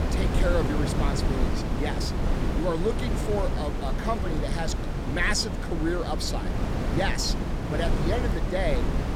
take care of your responsibilities, yes. You are looking for a, a company that has massive career upside, yes. But at the end of the day,